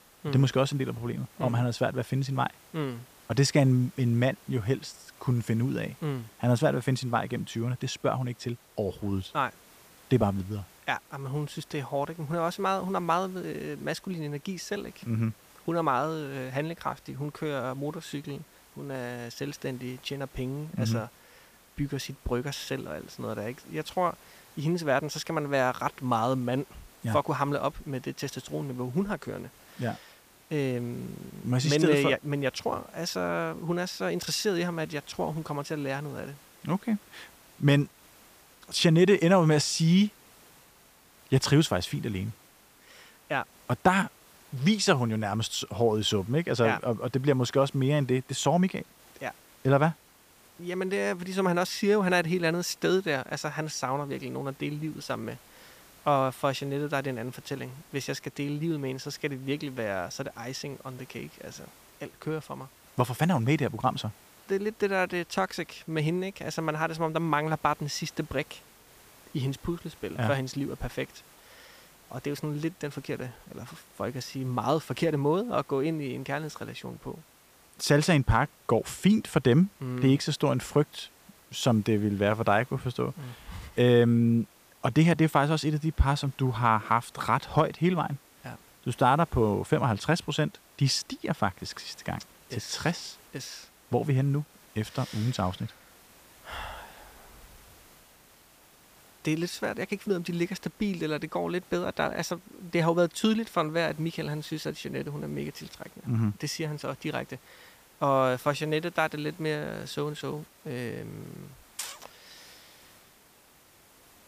Mm. Det er måske også en del af problemet, mm. om han har svært ved at finde sin vej. Mm. Og det skal en, en mand jo helst kunne finde ud af. Mm. Han har svært ved at finde sin vej gennem 20'erne. Det spørger hun ikke til overhovedet. Nej, det er bare videre. Ja, men hun synes, det er hårdt. ikke. hun har også meget, hun er meget øh, maskulin energi selv. Ikke? Mm-hmm. Hun er meget øh, handlekraftig. Hun kører motorcykel. Hun er selvstændig. Tjener penge. Mm-hmm. Altså. bygger sit brygger selv. Og alt sådan noget. Der, ikke? Jeg tror, i hendes verden, så skal man være ret meget mand ja. for at kunne hamle op med det testosteronniveau, hun har kørende. Ja. Øhm, Man siger, men, for... jeg, men jeg tror, altså, hun er så interesseret i ham, at jeg tror, hun kommer til at lære noget af det. Okay. Men Janette ender jo med at sige, jeg trives faktisk fint alene. Ja. Og der viser hun jo nærmest håret i suppen, ikke? Altså, ja. og, og det bliver måske også mere end det, det sår mig Ja. Eller hvad? Jamen det er, fordi som han også siger, jo, han er et helt andet sted der. Altså han savner virkelig nogen af det livet sammen med. Og for Jeanette, der er det en anden fortælling. Hvis jeg skal dele livet med en, så skal det virkelig være, så er det icing on the cake. Altså, alt kører for mig. Hvorfor fanden er hun med i det her program så? Det er lidt det der, det er toxic med hende, ikke? Altså, man har det som om, der mangler bare den sidste brik i hendes puslespil, ja. før hendes liv er perfekt. Og det er jo sådan lidt den forkerte, eller for, ikke at sige meget forkerte måde, at gå ind i en kærlighedsrelation på. Salsa i en park går fint for dem. Mm. Det er ikke så stor en frygt, som det ville være for dig, jeg kunne forstå. Mm. Øhm, og det her det er faktisk også et af de par som du har haft ret højt hele vejen. Ja. Du starter på 55%, procent. de stiger faktisk sidste gang til yes. 60. Yes. Hvor vi er henne nu efter ugens afsnit. Det er lidt svært. Jeg kan ikke finde ud af om de ligger stabilt eller det går lidt bedre. Der altså, det har jo været tydeligt for en vej, at Michael han synes at Janette, hun er mega tiltrækkende. Mm-hmm. Det siger han så også direkte. Og for Janette der er det lidt mere so so. Øhm